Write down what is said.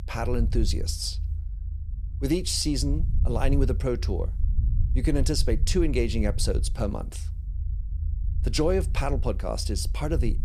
paddle enthusiasts. With each season aligning with a pro tour, you can anticipate two engaging episodes per month. The Joy of Paddle Podcast is part of the